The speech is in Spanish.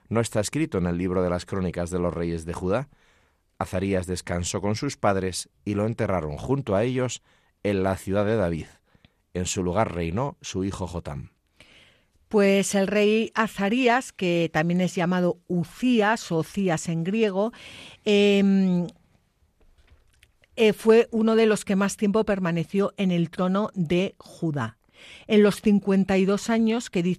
no está escrito en el libro de las crónicas de los reyes de Judá. Azarías descansó con sus padres y lo enterraron junto a ellos en la ciudad de David. En su lugar reinó su hijo Jotam. Pues el rey Azarías, que también es llamado Ucías o Cías en griego, eh, eh, fue uno de los que más tiempo permaneció en el trono de Judá. En los 52 años, que